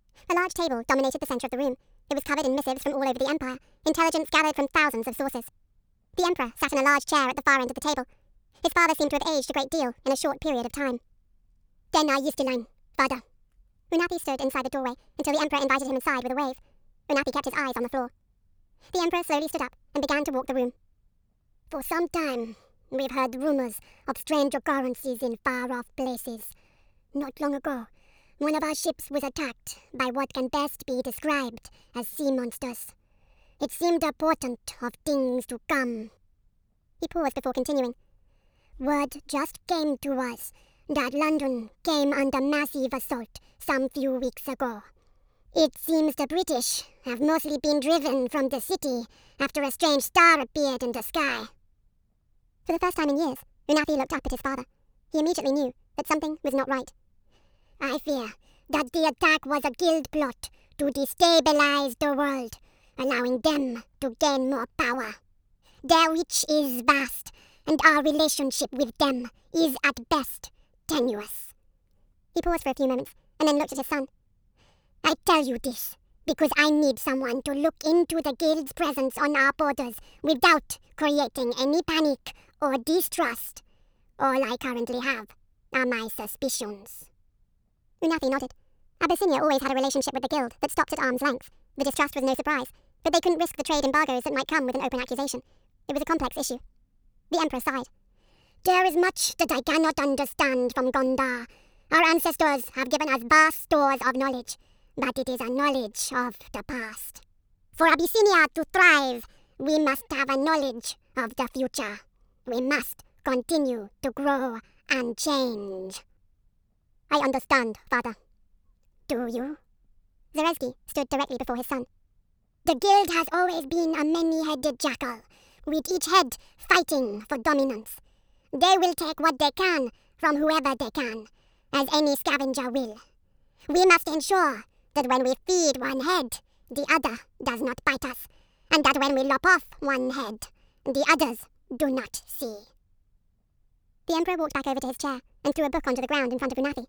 A large table dominated the center of the room. It was covered in missives from all over the empire, intelligence gathered from thousands of sources. The emperor sat in a large chair at the far end of the table. His father seemed to have aged a great deal in a short period of time. Denai Yustiline, Father." Unathi stood inside the doorway until the Emperor invited him inside with a wave. Unathi kept his eyes on the floor. The Emperor slowly stood up and began to walk the room. For some time we've heard rumours of strange occurrences in far off places. Not long ago. One of our ships was attacked by what can best be described as sea monsters. It seemed a portent of things to come. He paused before continuing. Word just came to us that London came under massive assault some few weeks ago. It seems the British have mostly been driven from the city after a strange star appeared in the sky." For the first time in years, Unathi looked up at his father. He immediately knew that something was not right. "I fear that the attack was a guild plot to destabilize the world, allowing them to gain more power." Their reach is vast, and our relationship with them is at best tenuous." He paused for a few moments, and then looked at his son. "I tell you this because I need someone to look into the Guild's presence on our borders without creating any panic or distrust." All I currently have are my suspicions. Unathi nodded. Abyssinia always had a relationship with the Guild that stopped at arm's length. The distrust was no surprise, but they couldn't risk the trade embargoes that might come with an open accusation. It was a complex issue. The Emperor sighed. There is much that I cannot understand from Gondar. Our ancestors have given us vast stores of knowledge, but it is a knowledge of the past. For Abyssinia to thrive, we must have a knowledge of the future. We must continue to grow and change." "I understand, father. Do you?" Zerezki stood directly before his son the guild has always been a many-headed jackal with each head fighting for dominance they will take what they can from whoever they can as any scavenger will we must ensure that when we feed one head the other does not bite us and that when we lop off one head, the others do not see. The Emperor walked back over to his chair and threw a book onto the ground in front of Unathi.